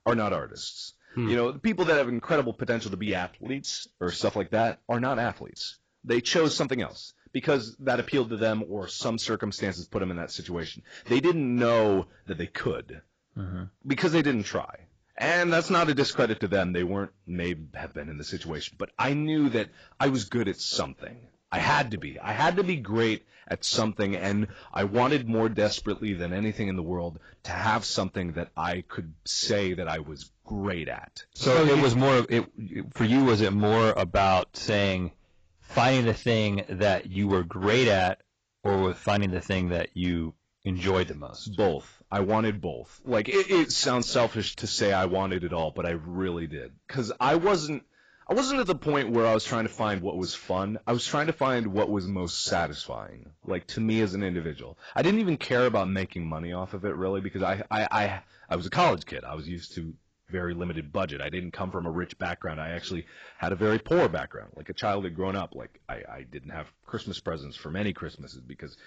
are not artists. Mm-hmm. You know, the people that have incredible potential to be athletes or stuff like that are not athletes. They chose something else because that appealed to them or some circumstances put them in that situation. They didn't know that they could mm-hmm. because they didn't try. And that's not a discredit to them. They weren't, may have been in the situation, but I knew that I was good at something. I had to be. I had to be great at something, and I wanted more desperately than anything in the world to have something that I could say that I was great at. So, so it, it was more. It, it for you was it more about saying finding the thing that you were great at, or with finding the thing that you enjoyed the most? Both. I wanted both. Like it, it sounds selfish to say I wanted it all, but I really did because I wasn't i wasn't at the point where i was trying to find what was fun i was trying to find what was most satisfying like to me as an individual i didn't even care about making money off of it really because i i i, I was a college kid i was used to very limited budget i didn't come from a rich background i actually had a very poor background like a child had grown up like I, I didn't have christmas presents for many christmases because